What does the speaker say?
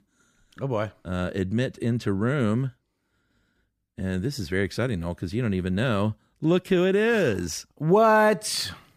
Oh, boy. Uh, admit into room. And this is very exciting, Noel, because you don't even know. Look who it is. What?